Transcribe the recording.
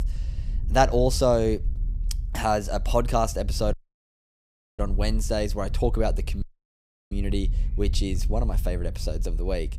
That also has a podcast episode on Wednesdays where I talk about the community, which is one of my favorite episodes of the week.